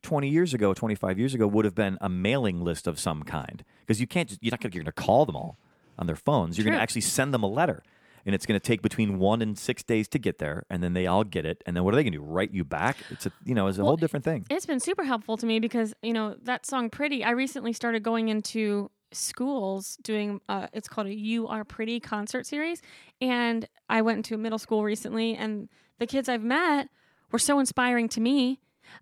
twenty years ago, twenty five years ago, would have been a mailing list of some kind, because you can't. You're not going to call them all. On their phones, you're True. going to actually send them a letter, and it's going to take between one and six days to get there. And then they all get it, and then what are they going to do? Write you back? It's a you know, it's a well, whole different thing. It's been super helpful to me because you know that song "Pretty." I recently started going into schools doing uh, it's called a "You Are Pretty" concert series, and I went into a middle school recently, and the kids I've met were so inspiring to me.